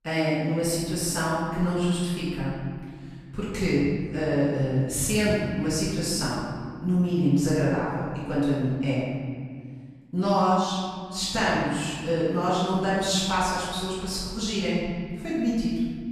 numa situação que não justifica, porque sendo uma situação no mínimo desagradável, e quanto a mim é, nós estamos, nós não damos espaço às pessoas para se corrigirem. Foi admitido,